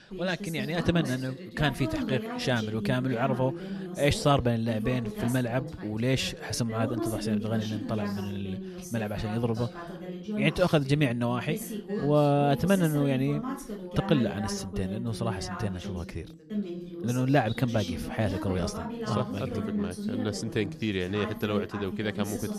ولكن يعني اتمنى انه كان في تحقيق شامل وكامل وعرفوا ايش صار بين اللاعبين في الملعب وليش حسن معاذ انتظر حسين عبد الغني لين طلع من الملعب عشان يضربه يعني تاخذ جميع النواحي واتمنى انه يعني تقل عن السنتين لانه صراحه سنتين اشوفها كثير لانه اللاعب كان باقي في حياته الكرويه اصلا اتفق معك انه سنتين كثير يعني حتى لو اعتدوا وكذا كان ممكن